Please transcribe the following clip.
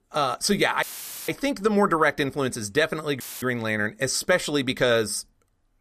so yeah, I think the more direct influence is definitely Green Lantern, especially because